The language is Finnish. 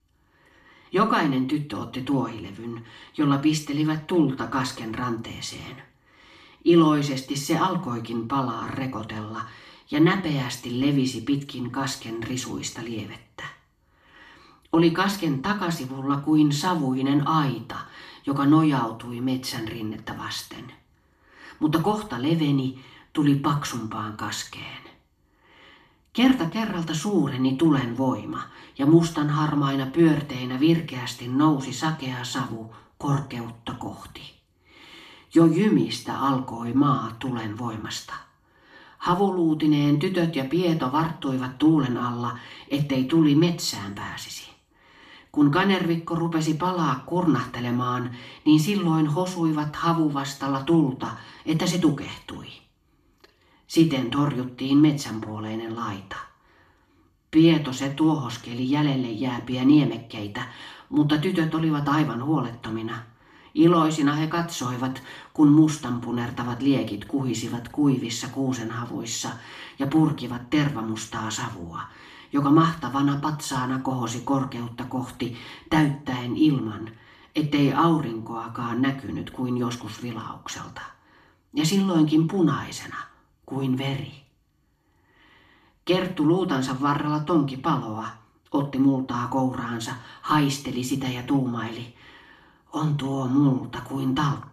Jokainen tyttö otti tuohilevyn, jolla pistelivät tulta kasken ranteeseen. Iloisesti se alkoikin palaa rekotella ja näpeästi levisi pitkin kasken risuista lievettä oli kasken takasivulla kuin savuinen aita, joka nojautui metsän rinnettä vasten. Mutta kohta leveni, tuli paksumpaan kaskeen. Kerta kerralta suureni tulen voima, ja mustan harmaina pyörteinä virkeästi nousi sakea savu korkeutta kohti. Jo jymistä alkoi maa tulen voimasta. Havuluutineen tytöt ja pieto varttuivat tuulen alla, ettei tuli metsään pääsisi. Kun kanervikko rupesi palaa kurnahtelemaan, niin silloin hosuivat havuvastalla tulta, että se tukehtui. Siten torjuttiin metsänpuoleinen laita. Pieto se tuohoskeli jäljelle jääpiä niemekkeitä, mutta tytöt olivat aivan huolettomina. Iloisina he katsoivat, kun mustanpunertavat liekit kuhisivat kuivissa kuusenhavoissa ja purkivat tervamustaa savua, joka mahtavana patsaana kohosi korkeutta kohti, täyttäen ilman, ettei aurinkoakaan näkynyt kuin joskus vilaukselta, ja silloinkin punaisena kuin veri. Kerttu luutansa varrella tonki paloa, otti multaa kouraansa, haisteli sitä ja tuumaili. On tuo muuta kuin